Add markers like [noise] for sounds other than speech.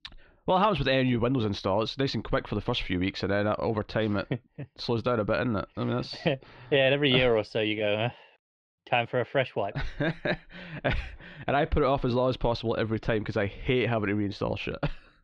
Well, it happens with any new Windows install. It's nice and quick for the first few weeks, and then uh, over time it [laughs] slows down a bit, is not it? I mean, that's... [laughs] yeah. [and] every year [laughs] or so, you go uh, time for a fresh wipe, [laughs] and I put it off as long as possible every time because I hate having to reinstall shit.